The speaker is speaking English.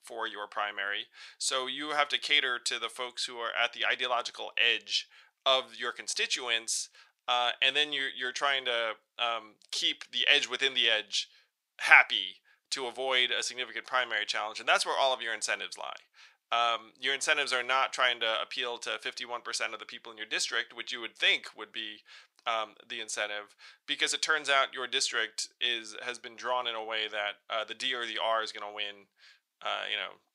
for your primary. So you have to cater to the folks who are at the ideological edge of your constituents. Uh, and then you're, you're trying to um, keep the edge within the edge happy to avoid a significant primary challenge. And that's where all of your incentives lie. Um, your incentives are not trying to appeal to 51% of the people in your district, which you would think would be. Um, the incentive because it turns out your district is has been drawn in a way that uh, the D or the R is gonna win uh, you know,